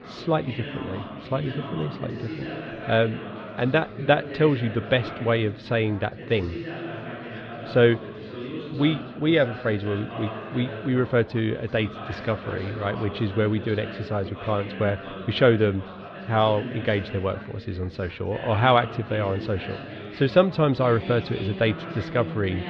slightly differently, slightly differently, slightly different, um, and that that tells you the best way of saying that thing. So, we we have a phrase where we we we refer to a data discovery right, which is where we do an exercise with clients where we show them how engaged their workforce is on social or how active they are on social. So sometimes I refer to it as a data discovery